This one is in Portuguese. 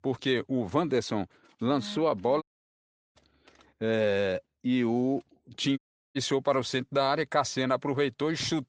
porque o Vanderson lançou a bola é, e o Tinga cabeçou para o centro da área. Cassiano aproveitou e